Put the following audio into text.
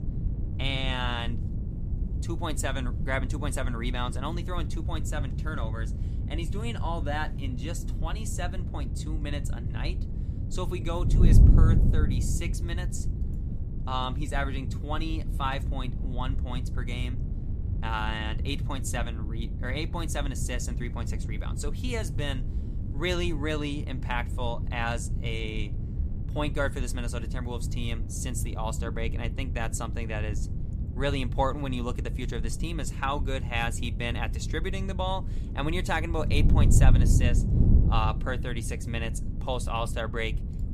and 2.7 grabbing 2.7 rebounds and only throwing 2.7 turnovers. And he's doing all that in just 27.2 minutes a night. So if we go to his per 36 minutes, um, he's averaging 25.1 points per game and 8.7 re, or 8.7 assists and 3.6 rebounds. So he has been really, really impactful as a point guard for this minnesota timberwolves team since the all-star break and i think that's something that is really important when you look at the future of this team is how good has he been at distributing the ball and when you're talking about 8.7 assists uh, per 36 minutes post all-star break